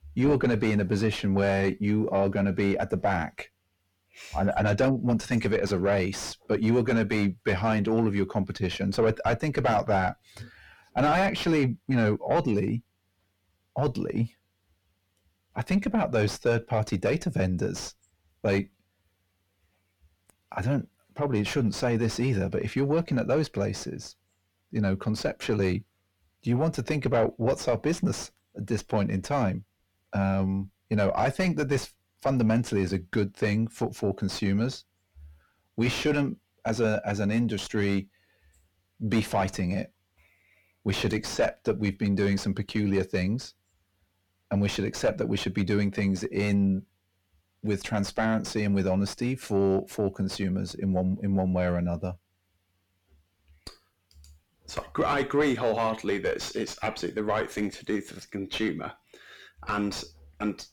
you are going to be in a position where you are going to be at the back, and and I don't want to think of it as a race, but you are going to be behind all of your competition. So I, th- I think about that, and I actually you know oddly. Oddly, I think about those third-party data vendors. Like, I don't probably it shouldn't say this either. But if you're working at those places, you know, conceptually, do you want to think about what's our business at this point in time. Um, you know, I think that this fundamentally is a good thing for, for consumers. We shouldn't, as a as an industry, be fighting it. We should accept that we've been doing some peculiar things. And we should accept that we should be doing things in with transparency and with honesty for, for consumers in one, in one way or another. So I agree wholeheartedly that it's, it's absolutely the right thing to do for the consumer and, and